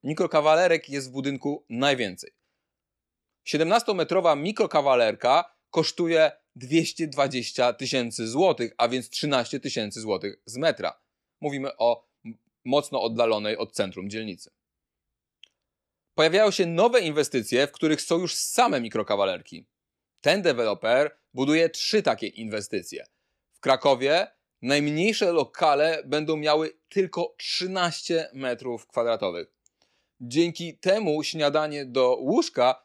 Mikrokawalerek jest w budynku najwięcej. 17-metrowa mikrokawalerka kosztuje 220 tysięcy zł, a więc 13 tysięcy zł z metra. Mówimy o. Mocno oddalonej od centrum dzielnicy. Pojawiają się nowe inwestycje, w których są już same mikrokawalerki. Ten deweloper buduje trzy takie inwestycje. W Krakowie najmniejsze lokale będą miały tylko 13 m2. Dzięki temu, śniadanie do łóżka